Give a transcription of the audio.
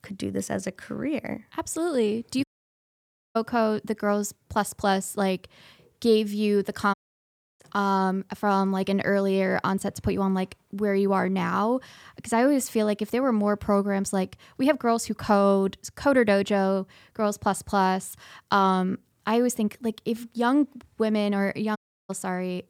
could do this as a career absolutely do you the girls plus plus like gave you the confidence um from like an earlier onset to put you on like where you are now because i always feel like if there were more programs like we have girls who code coder dojo girls plus plus um i always think like if young women or young girls sorry